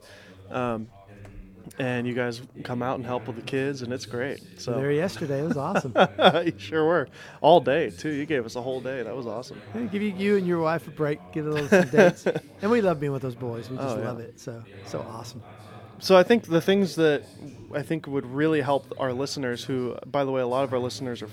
um, and you guys come out and help with the kids and it's great so we there yesterday it was awesome you sure were all day too you gave us a whole day that was awesome yeah give you, you and your wife a break get a little some dates and we love being with those boys we just oh, love yeah. it so so awesome so i think the things that i think would really help our listeners who by the way a lot of our listeners are